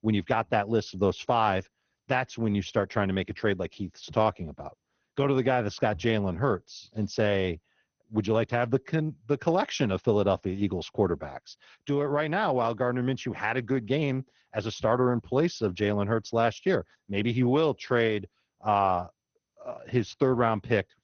When you've got that list of those five, that's when you start trying to make a trade like Heath's talking about. Go to the guy that's got Jalen Hurts and say, would you like to have the con- the collection of Philadelphia Eagles quarterbacks? Do it right now while Gardner Minshew had a good game as a starter in place of Jalen Hurts last year. Maybe he will trade uh, uh, his third-round pick